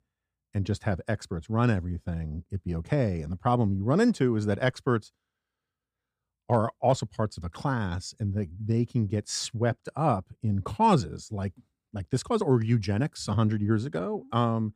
and just have experts run everything, it'd be okay. And the problem you run into is that experts are also parts of a class, and that they, they can get swept up in causes like like this cause or eugenics hundred years ago. Um,